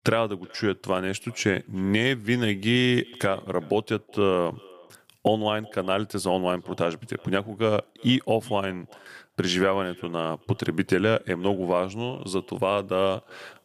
трябва да го чуят това нещо, че не винаги така, работят онлайн каналите за онлайн продажбите. Понякога и офлайн преживяването на потребителя е много важно за това да